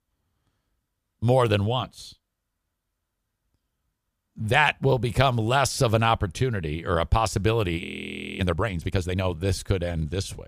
more than once. That will become less of an opportunity or a possibility in their brains because they know this could end this